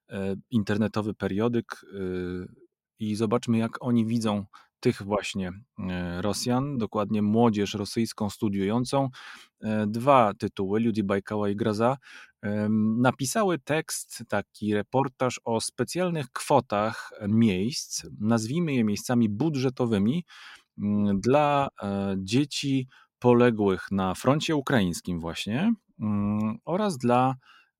internetowy periodyk. I zobaczmy, jak oni widzą tych właśnie Rosjan, dokładnie młodzież rosyjską studiującą, dwa tytuły Ludzi Bajkała i graza, napisały tekst, taki reportaż o specjalnych kwotach miejsc, nazwijmy je miejscami budżetowymi, dla dzieci. Poległych na froncie ukraińskim, właśnie oraz dla